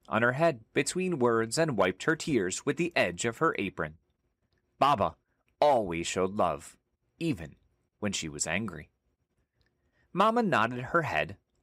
on her head between words and wiped her tears with the edge of her apron. Baba always showed love, even when she was angry. Mama nodded her head